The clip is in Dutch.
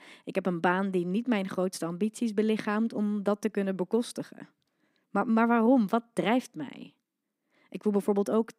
ik heb een baan die niet mijn grootste ambities belichaamt om dat te kunnen bekostigen. Maar, maar waarom? Wat drijft mij? Ik wil bijvoorbeeld ook